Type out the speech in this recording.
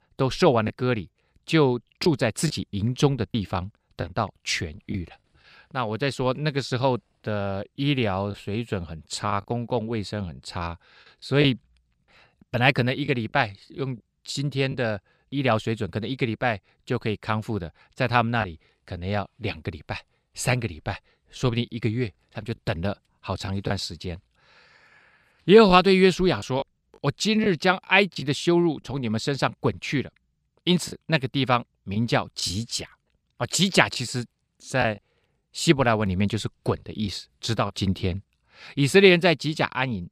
，都受完了割礼，就住在自己营中的地方，等到痊愈了。那我在说，那个时候的医疗水准很差，公共卫生很差，所以本来可能一个礼拜，用今天的医疗水准，可能一个礼拜就可以康复的，在他们那里可能要两个礼拜、三个礼拜，说不定一个月，他们就等了。好长一段时间，耶和华对约书亚说：“我今日将埃及的羞辱从你们身上滚去了。”因此，那个地方名叫吉甲。啊，吉甲其实，在希伯来文里面就是“滚”的意思。直到今天，以色列人在吉甲安营，